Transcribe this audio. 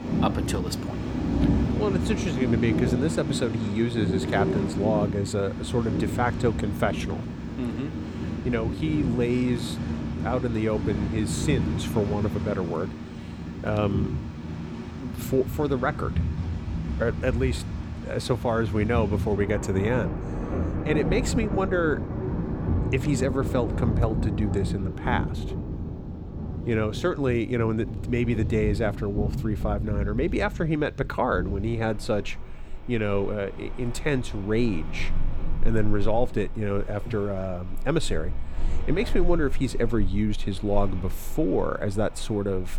up until this point. Well, and it's interesting to me because in this episode he uses his captain's log as a, a sort of de facto confessional. Mm-hmm. You know he lays out in the open his sins for want of a better word, um, for for the record, or at, at least so far as we know before we get to the end, and it makes me wonder if he's ever felt compelled to do this in the past. You know, certainly, you know, in the, maybe the days after Wolf Three Five Nine, or maybe after he met Picard, when he had such, you know, uh, intense rage and then resolved it you know after uh, emissary it makes me wonder if he's ever used his log before as that sort of